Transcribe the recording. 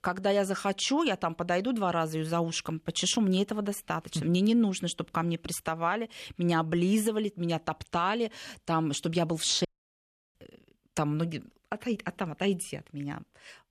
когда я захочу, я там подойду два раза и за ушком, почешу, мне этого достаточно. Мне не нужно, чтобы ко мне приставали, меня облизывали, меня топтали, там, чтобы я был в шерсти. Там многие... Ну а Отой, там от, отойди от меня.